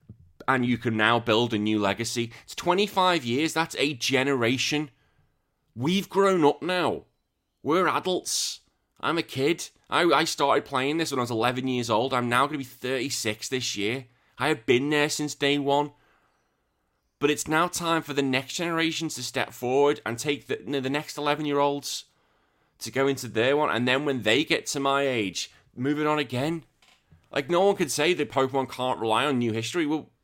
and you can now build a new legacy. It's 25 years. That's a generation. We've grown up now. We're adults. I'm a kid. I, I started playing this when I was 11 years old. I'm now going to be 36 this year. I have been there since day one. But it's now time for the next generation to step forward and take the the next 11 year olds to go into their one, and then when they get to my age, moving on again. Like, no one could say that Pokemon can't rely on new history. Well,